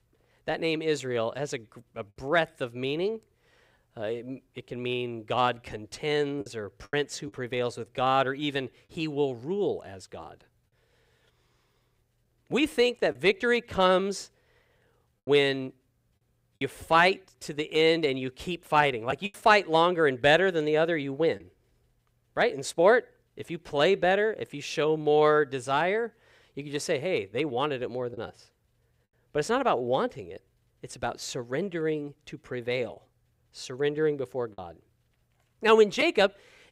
That name, Israel, has a, a breadth of meaning. Uh, it, it can mean God contends, or prince who prevails with God, or even he will rule as God we think that victory comes when you fight to the end and you keep fighting like you fight longer and better than the other you win right in sport if you play better if you show more desire you can just say hey they wanted it more than us but it's not about wanting it it's about surrendering to prevail surrendering before god now in jacob